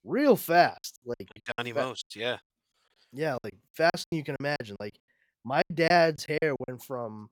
real fast, like like Donnie fast. Most, yeah. Yeah, like fast than you can imagine. Like my dad's hair went from